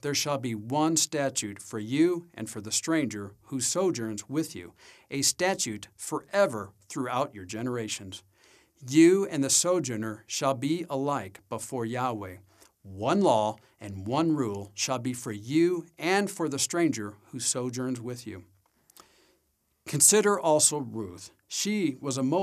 there shall be one statute for you and for the stranger who sojourns with you a statute forever throughout your generations you and the sojourner shall be alike before Yahweh. One law and one rule shall be for you and for the stranger who sojourns with you. Consider also Ruth. She was a